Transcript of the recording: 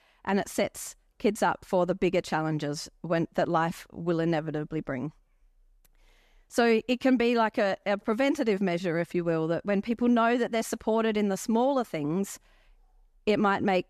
and it sets kids up for the bigger challenges when, that life will inevitably bring so it can be like a, a preventative measure if you will that when people know that they're supported in the smaller things it might